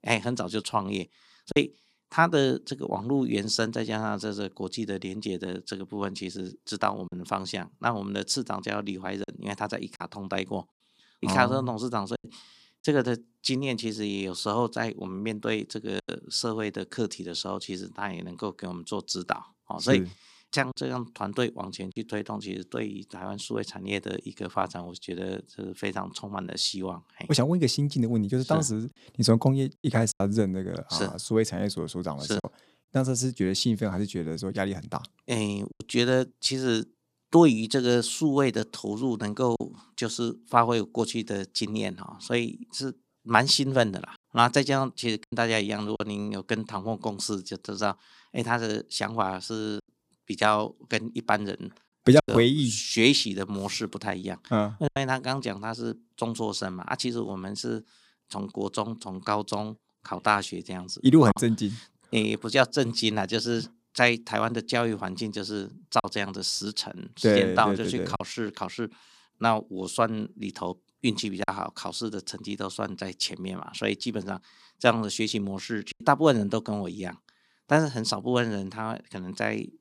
哎、欸，很早就创业，所以他的这个网络原生，再加上这个国际的连接的这个部分，其实知道我们的方向。那我们的次长叫李怀仁，因为他在一卡通待过，一卡通董事长，所以这个的经验其实也有时候在我们面对这个社会的课题的时候，其实他也能够给我们做指导、哦、所以。像这样团队往前去推动，其实对于台湾数位产业的一个发展，我觉得是非常充满了希望、欸。我想问一个心境的问题，就是当时你从工业一开始要任那个啊数位产业所所长的时候，当时是觉得兴奋，还是觉得说压力很大？哎、欸，我觉得其实对于这个数位的投入，能够就是发挥过去的经验哈，所以是蛮兴奋的啦。那再加上其实跟大家一样，如果您有跟唐凤共事，就知道哎、欸、他的想法是。比较跟一般人比较回忆学习的模式不太一样。嗯，为什么他刚讲他是中辍生嘛？啊，其实我们是从国中、从高中考大学这样子，一路很震惊、哦。也不叫震惊啦，就是在台湾的教育环境，就是照这样的时程對對對對时间到就去考试考试。那我算里头运气比较好，考试的成绩都算在前面嘛，所以基本上这样的学习模式，其实大部分人都跟我一样，但是很少部分人他可能在。